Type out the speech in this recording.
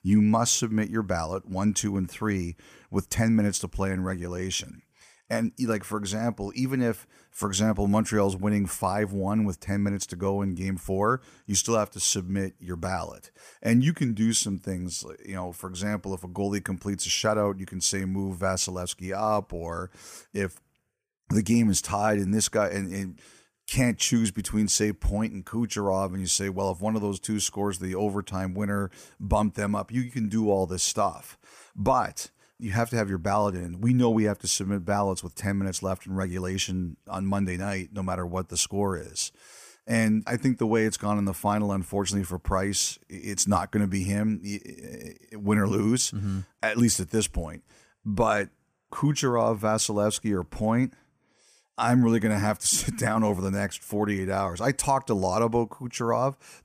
you must submit your ballot one, two, and three with 10 minutes to play in regulation. And, like, for example, even if, for example, Montreal's winning 5 1 with 10 minutes to go in game four, you still have to submit your ballot. And you can do some things, you know, for example, if a goalie completes a shutout, you can say move Vasilevsky up. Or if the game is tied and this guy and, and can't choose between, say, point and Kucherov, and you say, well, if one of those two scores the overtime winner, bump them up. You can do all this stuff. But. You have to have your ballot in. We know we have to submit ballots with 10 minutes left in regulation on Monday night, no matter what the score is. And I think the way it's gone in the final, unfortunately for Price, it's not going to be him, win or lose, mm-hmm. at least at this point. But Kucherov, Vasilevsky, or Point. I'm really going to have to sit down over the next 48 hours. I talked a lot about Kucherov.